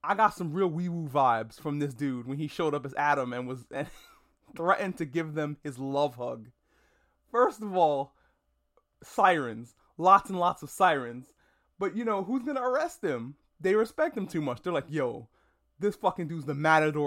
I got some real wee woo vibes from this dude when he showed up as Adam and was and threatened to give them his love hug. First of all, sirens. Lots and lots of sirens. But you know, who's going to arrest him? They respect him too much. They're like, yo, this fucking dude's the